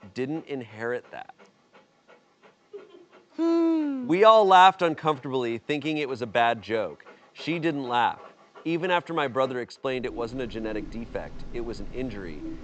didn't inherit that. we all laughed uncomfortably, thinking it was a bad joke. She didn't laugh. Even after my brother explained it wasn't a genetic defect, it was an injury,